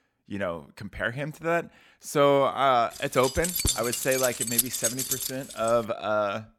you know, compare him to that. So uh, it's open. I would say like if maybe seventy percent of